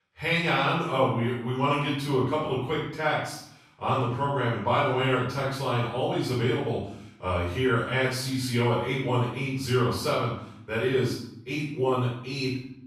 hang on. Uh, we, we want to get to a couple of quick texts on the program. And by the way, our text line always available uh, here at CCO at 81807. That is